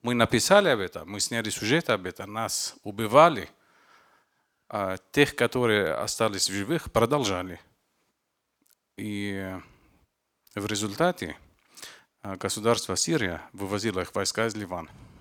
Мы написали об этом, мы сняли сюжет об этом, нас убивали, а тех, которые остались в живых, продолжали. И в результате государство Сирия вывозило их войска из Ливана.